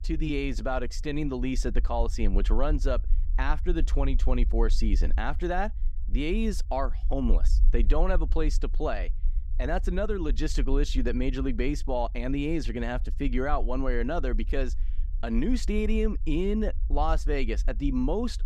to the A's about extending the lease at the Coliseum, which runs up after the 2024 season. After that, the A's are homeless. They don't have a place to play. And that's another logistical issue that Major League Baseball and the A's are going to have to figure out one way or another because a new stadium in Las Vegas, at the most